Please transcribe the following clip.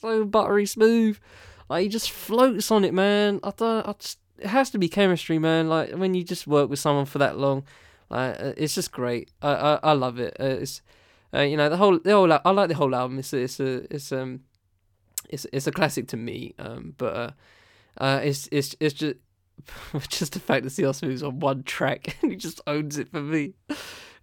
buttery smooth. Like he just floats on it, man. I don't. I just, it has to be chemistry, man. Like when I mean, you just work with someone for that long, like uh, it's just great. I I, I love it. Uh, it's uh, you know the whole the whole. I like the whole album. It's it's a it's um it's it's a classic to me. Um, but uh, uh it's it's it's just just the fact that CL moves on one track and he just owns it for me.